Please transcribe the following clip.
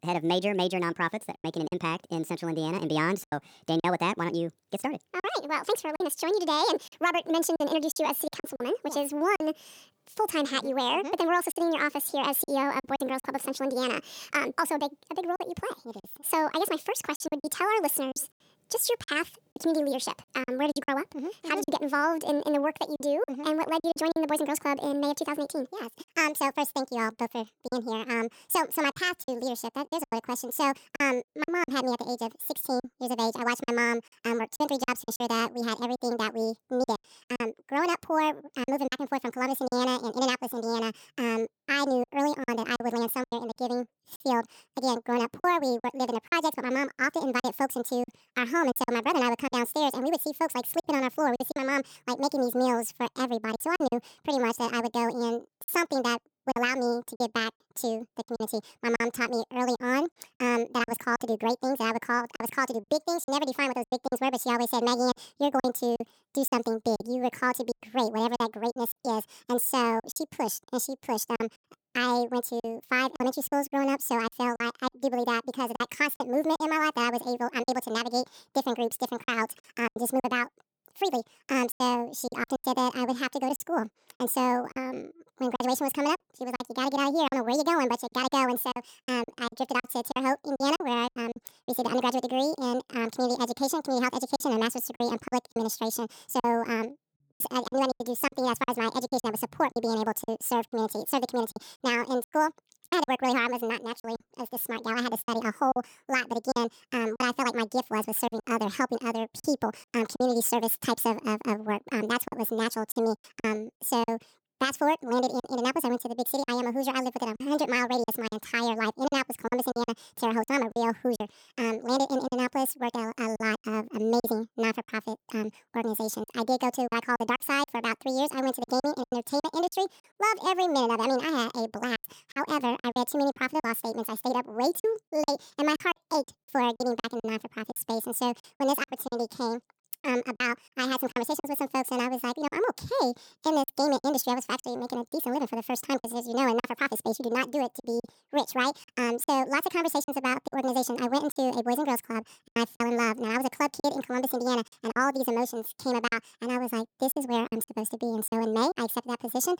head of major, major nonprofits that are making an impact in Central Indiana and beyond. So, Danielle, with that, why don't you? get started All right well thanks for letting us join you today and Robert mentioned and introduced you as city councilwoman which yes. is one full-time hat you wear mm-hmm. but then we're also sitting in your office here as CEO of Boys and Girls Club of Central Indiana um, also a big a big role that you play it is So I guess my first question would be tell our listeners just your path to community leadership. Um, where did you grow up? Mm-hmm. How did you get involved in, in the work that you do, mm-hmm. and what led you to joining the Boys and Girls Club in May of two thousand eighteen? Yes. Um, so first, thank you all both for being here. Um, so so my path to leadership that there's a loaded questions. So um, my mom had me at the age of sixteen years of age. I watched my mom um, work two and three jobs to ensure that we had everything that we needed. Um, Growing up poor, uh, moving back and forth from Columbus, Indiana, and Indianapolis, Indiana, um, I knew early on that I would land somewhere in the giving field. Again, growing up poor, we were, lived in the projects, but my mom often invited folks into our home. And so my brother and I would come downstairs and we would see folks like sleeping on our floor. We would see my mom like making these meals for everybody. So I knew pretty much that I would go in something that would allow me to give back to the community. My mom taught me early on, um, that I was called to do great things, that I would call I was called to do big things. She never defined what those big things were, but she always said, Maggie Ann, you're going to do something big. You were called to be great, whatever that greatness is. And so she pushed and she pushed um i went to five elementary schools growing up so i feel like i do believe that because of that constant movement in my life that i was able i'm able to navigate different groups different crowds um, and just move about freely um, so she often said that i would have to go to school and so um, when graduation was coming up she was like, "You gotta get out of here. I don't know where you're going, but you gotta go and so um, I drifted off to Terre Haute, Indiana, where I um, received an undergraduate degree in um, community education, community health education, and a master's degree in public administration. so um, just I, I knew I needed to do something as far as my education that would support me being able to serve community, serve the community now in school, I had to work really hard I was not naturally. As this smart gal, I had to study a whole lot. But again, um, what I felt like my gift was, was serving other, helping other people, um, community service types of of, of work. Um, that's what was natural to me. Um, so, fast forward, landed in, in Indianapolis. I went to the big city. I am a Hoosier. I live within a 100 mile radius my entire life Indianapolis, Columbus, Indiana, Terre Haute. So, I'm a real Hoosier. Um, landed in Indianapolis, worked at a, a lot of amazing not for profit um, organizations. I did go to what I call the dark side for about three years. I went to the gaming and entertainment industry, loved every minute of it. I mean, I had a blast. However, I read too many profit or loss statements. I stayed up way too late, and my heart ached for getting back in the not for profit space. And so when this opportunity came, um, about, I had some conversations with some folks and I was like, you know, I'm okay in this gaming industry. I was actually making a decent living for the first time because, as you know, in not for profit space, you do not do it to be rich, right? Um, so lots of conversations about the organization. I went into a boys and girls club and I fell in love. Now, I was a club kid in Columbus, Indiana, and all of these emotions came about and I was like, this is where I'm supposed to be and so in May I accepted that position